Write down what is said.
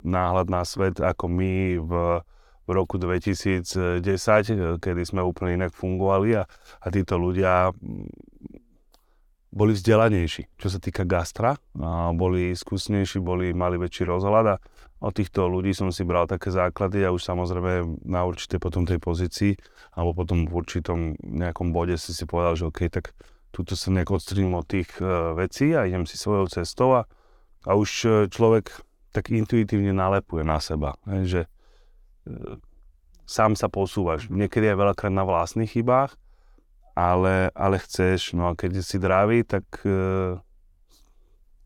náhľad na svet ako my v, v roku 2010, kedy sme úplne inak fungovali a, a, títo ľudia boli vzdelanejší, čo sa týka gastra, boli skúsnejší, boli, mali väčší rozhľad a od týchto ľudí som si bral také základy a už samozrejme na určitej potom tej pozícii alebo potom v určitom nejakom bode si si povedal, že OK, tak Tuto som nejak odstrinul od tých uh, vecí a idem si svojou cestou a, a už uh, človek tak intuitívne nalepuje na seba, he? že uh, sám sa posúvaš. Mm-hmm. Niekedy je veľakrát na vlastných chybách, ale, ale, chceš, no a keď si drávi, tak